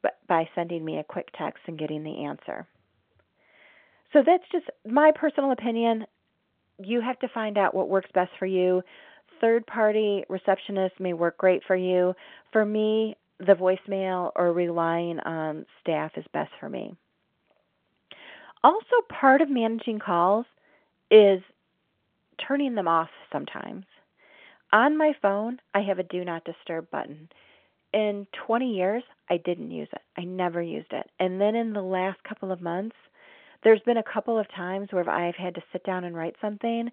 by sending me a quick text and getting the answer. So, that's just my personal opinion. You have to find out what works best for you. Third party receptionists may work great for you. For me, the voicemail or relying on staff is best for me. Also, part of managing calls is turning them off sometimes. On my phone, I have a do not disturb button. In 20 years, I didn't use it, I never used it. And then in the last couple of months, there's been a couple of times where I've had to sit down and write something,